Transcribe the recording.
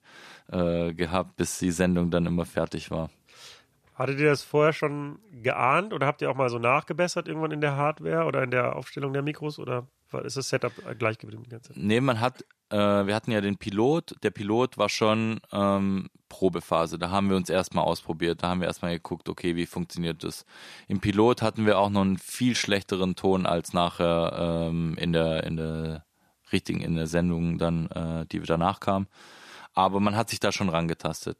äh, gehabt, bis die Sendung dann immer fertig war. Hattet ihr das vorher schon geahnt oder habt ihr auch mal so nachgebessert irgendwann in der Hardware oder in der Aufstellung der Mikros oder ist das Setup gleich geblieben? Ne, man hat, äh, wir hatten ja den Pilot, der Pilot war schon ähm, Probephase, da haben wir uns erstmal ausprobiert, da haben wir erstmal geguckt, okay, wie funktioniert das. Im Pilot hatten wir auch noch einen viel schlechteren Ton als nachher ähm, in, der, in der richtigen in der Sendung, dann, äh, die wir danach kamen. Aber man hat sich da schon rangetastet,